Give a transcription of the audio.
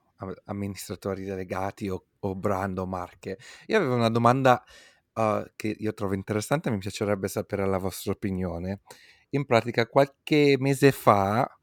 amministratori delegati o, o brand o marche, io avevo una domanda uh, che io trovo interessante mi piacerebbe sapere la vostra opinione in pratica qualche mese fa